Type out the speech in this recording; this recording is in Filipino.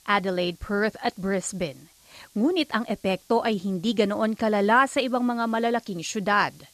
Adelaide, Perth at Brisbane. Ngunit ang epekto ay hindi ganoon kalala sa ibang mga malalaking syudad.